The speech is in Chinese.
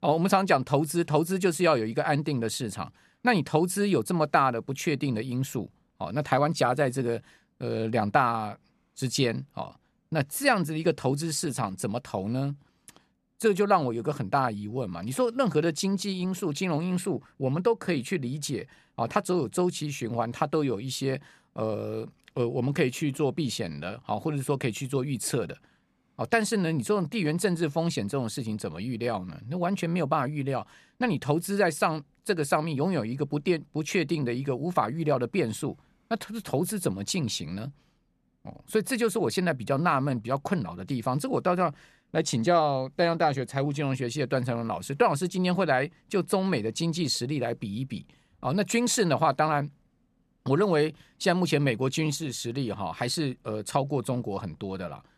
哦，我们常讲投资，投资就是要有一个安定的市场。那你投资有这么大的不确定的因素，哦，那台湾夹在这个呃两大之间，哦，那这样子的一个投资市场怎么投呢？这就让我有个很大的疑问嘛？你说任何的经济因素、金融因素，我们都可以去理解啊，它总有周期循环，它都有一些呃呃，我们可以去做避险的，好，或者说可以去做预测的，好。但是呢，你这种地缘政治风险这种事情怎么预料呢？那完全没有办法预料。那你投资在上这个上面，拥有一个不定、不确定的一个无法预料的变数，那它的投资怎么进行呢？哦，所以这就是我现在比较纳闷、比较困扰的地方。这我倒要。来请教中阳大学财务金融学系的段成荣老师。段老师今天会来就中美的经济实力来比一比哦。那军事的话，当然，我认为现在目前美国军事实力哈、哦、还是呃超过中国很多的